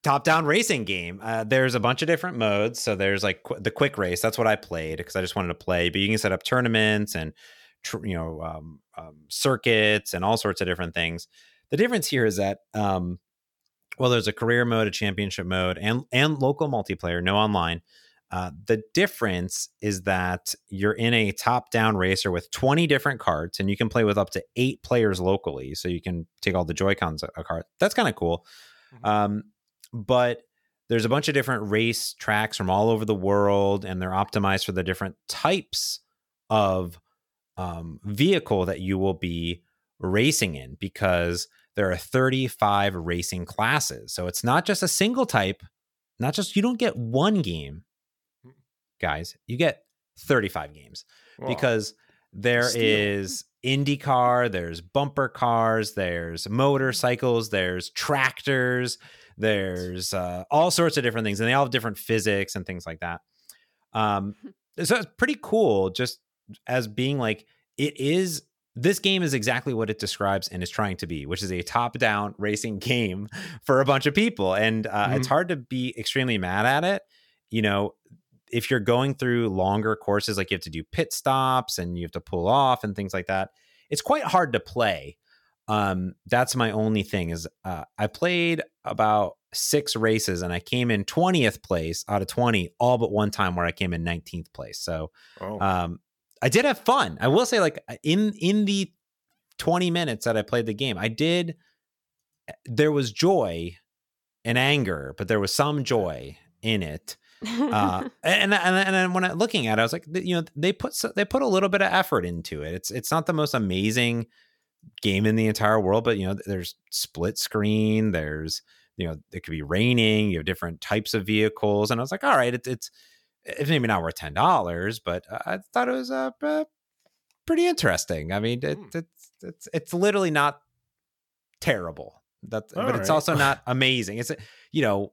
top-down racing game uh, there's a bunch of different modes so there's like qu- the quick race that's what I played because I just wanted to play but you can set up tournaments and tr- you know um, um, circuits and all sorts of different things the difference here is that um well there's a career mode a championship mode and and local multiplayer no online uh, the difference is that you're in a top-down racer with 20 different cards and you can play with up to eight players locally so you can take all the joy cons a-, a cart. that's kind of cool mm-hmm. Um, but there's a bunch of different race tracks from all over the world, and they're optimized for the different types of um, vehicle that you will be racing in because there are 35 racing classes. So it's not just a single type, not just you don't get one game, guys, you get 35 games wow. because there Steel. is IndyCar, there's bumper cars, there's motorcycles, there's tractors there's uh all sorts of different things and they all have different physics and things like that. Um so it's pretty cool just as being like it is this game is exactly what it describes and is trying to be, which is a top-down racing game for a bunch of people and uh mm-hmm. it's hard to be extremely mad at it. You know, if you're going through longer courses like you have to do pit stops and you have to pull off and things like that, it's quite hard to play. Um, that's my only thing is, uh, I played about six races and I came in 20th place out of 20, all but one time where I came in 19th place. So, oh. um, I did have fun. I will say like in, in the 20 minutes that I played the game, I did, there was joy and anger, but there was some joy in it. Uh, and, and, and then when i looking at it, I was like, you know, they put, so, they put a little bit of effort into it. It's, it's not the most amazing game in the entire world but you know there's split screen there's you know it could be raining you have different types of vehicles and i was like all right it, it's it's maybe not worth ten dollars but i thought it was a, a pretty interesting i mean it, it's it's it's literally not terrible that's all but right. it's also not amazing it's you know